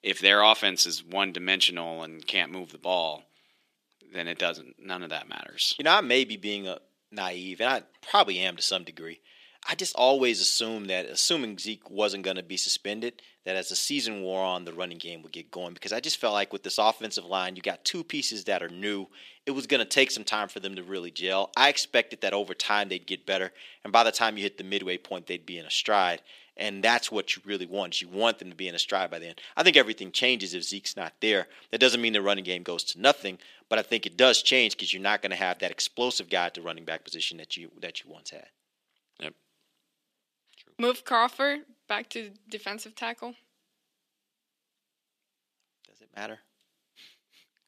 if their offense is one dimensional and can't move the ball, then it doesn't. None of that matters. You know, I may be being uh, naive, and I probably am to some degree. I just always assume that, assuming Zeke wasn't going to be suspended that as the season wore on the running game would get going because i just felt like with this offensive line you got two pieces that are new it was going to take some time for them to really gel i expected that over time they'd get better and by the time you hit the midway point they'd be in a stride and that's what you really want you want them to be in a stride by the end i think everything changes if zeke's not there that doesn't mean the running game goes to nothing but i think it does change because you're not going to have that explosive guy at the running back position that you that you once had Move Crawford back to defensive tackle. Does it matter?